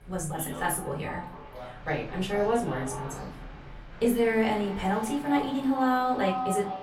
was less accessible here? right, i'm sure it was more expensive. is there any penalty for not eating halal? like, is it